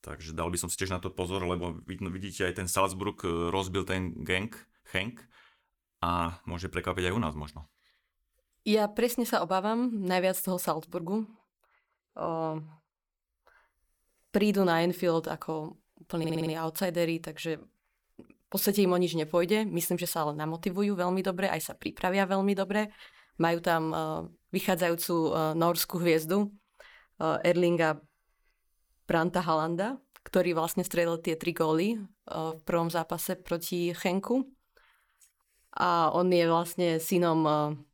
Takže dal by som si tiež na to pozor, lebo vidíte, aj ten Salzburg rozbil ten gang, Henk a môže prekápeť aj u nás možno. Ja presne sa obávam najviac toho Salzburgu. Prídu na Enfield ako plní outsideri, takže v podstate im o nič nepojde. Myslím, že sa ale namotivujú veľmi dobre, aj sa pripravia veľmi dobre. Majú tam vychádzajúcu norskú hviezdu Erlinga Pranta Halanda ktorý vlastne strelil tie tri góly v prvom zápase proti Henku. A on je vlastne synom